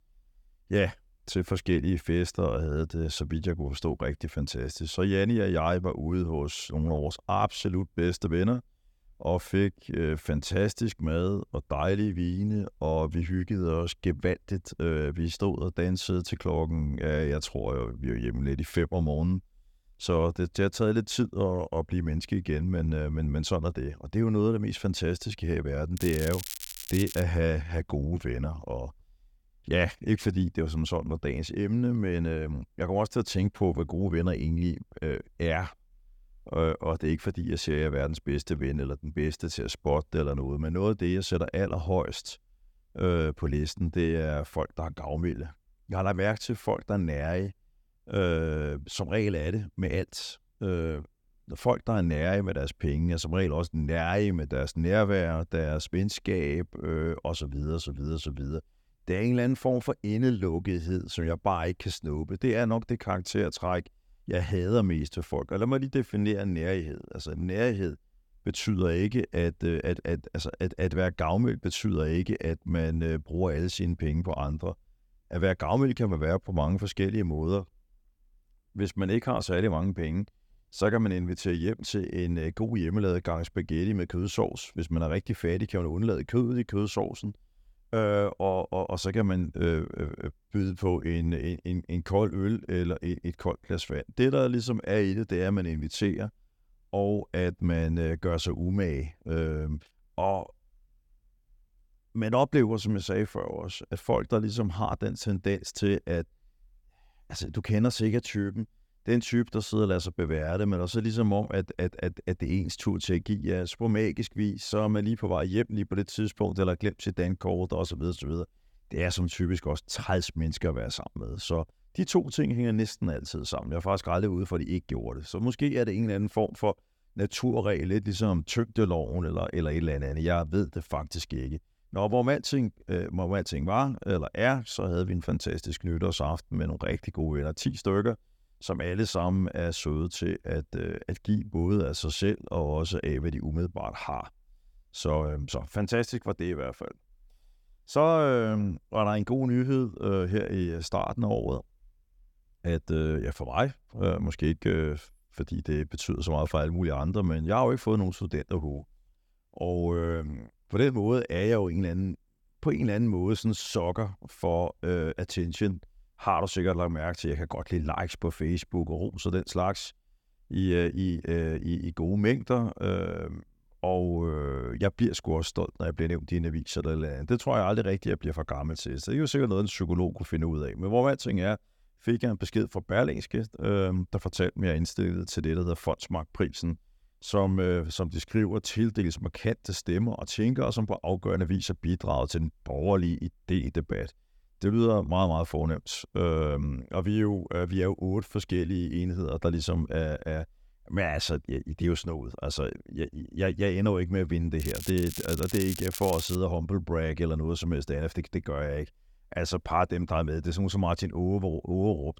ja, til forskellige fester og havde det, så vidt jeg kunne forstå, rigtig fantastisk. Så Jani og jeg var ude hos nogle af vores absolut bedste venner og fik uh, fantastisk mad og dejlige vine, og vi hyggede os gevaldigt. Uh, vi stod og dansede til klokken uh, jeg tror, vi var hjemme lidt i februar morgen. Så det, det har taget lidt tid at, at blive menneske igen, men, men, men sådan er det. Og det er jo noget af det mest fantastiske her i verden, det er jo det at have, have gode venner. Og Ja, ikke fordi det er sådan noget dagens emne, men øh, jeg kommer også til at tænke på, hvad gode venner egentlig øh, er. Og, og det er ikke fordi, jeg ser jeg er verdens bedste ven, eller den bedste til at spotte eller noget, men noget af det, jeg sætter allerhøjst øh, på listen, det er folk, der har gavmilde. Jeg har lagt mærke til folk, der er nære Uh, som regel er det med alt. Uh, folk, der er nærige med deres penge, er som regel også nærige med deres nærvær, deres venskab uh, osv. Så videre, så videre, så videre. Det er en eller anden form for indelukkethed, som jeg bare ikke kan snuppe. Det er nok det karaktertræk, jeg hader mest til folk. Og lad mig lige definere nærhed. Altså nærhed betyder ikke, at, at, at, at, at, at være gavmild betyder ikke, at man uh, bruger alle sine penge på andre. At være gavmild kan man være på mange forskellige måder. Hvis man ikke har særlig mange penge, så kan man invitere hjem til en øh, god hjemmelavet gang spaghetti med kødsovs. Hvis man er rigtig fattig, kan man undlade kødet i kødsovsen. Øh, og, og, og så kan man øh, byde på en, en, en kold øl eller et, et koldt glas vand. Det, der ligesom er i det, det er, at man inviterer, og at man øh, gør sig umage. Øh, og man oplever, som jeg sagde før også, at folk, der ligesom har den tendens til at Altså, du kender sikkert typen. Den type, der sidder og lader sig bevære det, men også ligesom om, at, at, at, at det er ens tur til at give ja, så på magisk vis, så er man lige på vej hjem lige på det tidspunkt, eller glemt sit dankort og så videre, så videre. Det er som typisk også 30 mennesker at være sammen med. Så de to ting hænger næsten altid sammen. Jeg er faktisk aldrig ude for, at de ikke gjorde det. Så måske er det en eller anden form for naturregel, lidt ligesom tygteloven eller, eller et eller andet. andet. Jeg ved det faktisk ikke. Når hvor ting øh, var, eller er, så havde vi en fantastisk nytårsaften med nogle rigtig gode LR10-stykker, som alle sammen er søde til at øh, at give både af sig selv og også af, hvad de umiddelbart har. Så, øh, så fantastisk var det i hvert fald. Så øh, var der en god nyhed øh, her i starten af året, at, øh, ja, for mig, øh, måske ikke, øh, fordi det betyder så meget for alle mulige andre, men jeg har jo ikke fået nogen studenter Og... Og øh, på den måde er jeg jo en eller anden, på en eller anden måde sådan sokker for øh, attention. Har du sikkert lagt mærke til, at jeg kan godt lide likes på Facebook og ro, så den slags i, øh, i, øh, i gode mængder. Øh, og øh, jeg bliver sgu også stolt, når jeg bliver nævnt i en avis eller eller Det tror jeg aldrig rigtigt, at jeg bliver for gammel til. Så det er jo sikkert noget, en psykolog kunne finde ud af. Men hvor man ting er, fik jeg en besked fra Berlingske, øh, der fortalte mig, at jeg indstillet til det, der hedder Fondsmarkprisen. Som, øh, som de skriver, tildeles markante stemmer og tænker, og som på afgørende vis har bidraget til den borgerlige idé debat. Det lyder meget, meget fornemt. Øhm, og vi er, jo, øh, vi er jo otte forskellige enheder, der ligesom er... er men altså, ja, det er jo snået. Altså, jeg, jeg, jeg ender jo ikke med at vinde det her. det, altså, det er ikke for at sidde og humble brag eller noget som helst andet, det gør jeg ikke. Altså, par af dem, der er med, det er sådan som Martin Ogerup, Over,